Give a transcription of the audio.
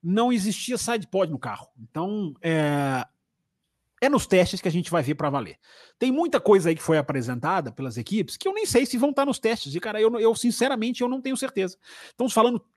não existia SidePod no carro. Então, é... é nos testes que a gente vai ver para valer. Tem muita coisa aí que foi apresentada pelas equipes, que eu nem sei se vão estar nos testes. E, cara, eu, eu sinceramente eu não tenho certeza. Estamos falando